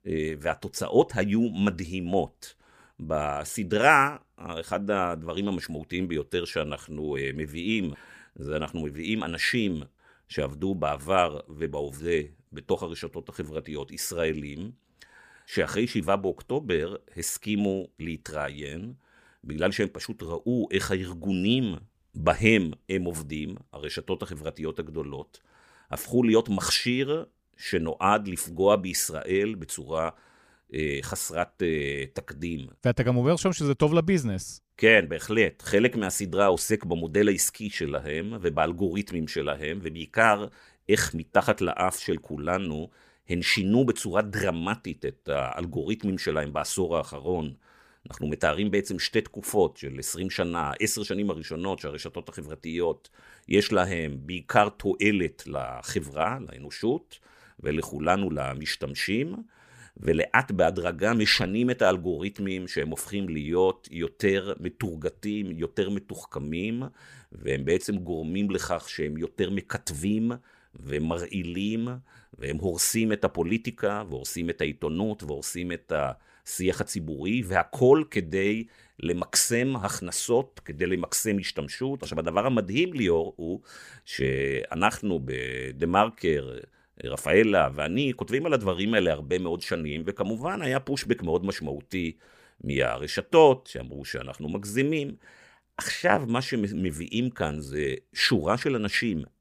והתוצאות היו מדהימות בסדרה, אחד הדברים המשמעותיים ביותר שאנחנו מביאים, זה אנחנו מביאים אנשים שעבדו בעבר ובעווה בתוך הרשתות החברתיות, ישראלים, שאחרי 7 באוקטובר הסכימו להתראיין, בגלל שהם פשוט ראו איך הארגונים בהם הם עובדים, הרשתות החברתיות הגדולות, הפכו להיות מכשיר שנועד לפגוע בישראל בצורה... חסרת uh, תקדים. ואתה גם אומר שם שזה טוב לביזנס. כן, בהחלט. חלק מהסדרה עוסק במודל העסקי שלהם ובאלגוריתמים שלהם, ובעיקר איך מתחת לאף של כולנו הן שינו בצורה דרמטית את האלגוריתמים שלהם בעשור האחרון. אנחנו מתארים בעצם שתי תקופות של 20 שנה, 10 שנים הראשונות שהרשתות החברתיות יש להן בעיקר תועלת לחברה, לאנושות, ולכולנו למשתמשים. ולאט בהדרגה משנים את האלגוריתמים שהם הופכים להיות יותר מתורגתים, יותר מתוחכמים, והם בעצם גורמים לכך שהם יותר מקטבים ומרעילים, והם הורסים את הפוליטיקה, והורסים את העיתונות, והורסים את השיח הציבורי, והכל כדי למקסם הכנסות, כדי למקסם השתמשות. עכשיו, הדבר המדהים, ליאור, הוא שאנחנו בדה-מרקר, רפאלה ואני כותבים על הדברים האלה הרבה מאוד שנים, וכמובן היה פושבק מאוד משמעותי מהרשתות, שאמרו שאנחנו מגזימים. עכשיו מה שמביאים כאן זה שורה של אנשים,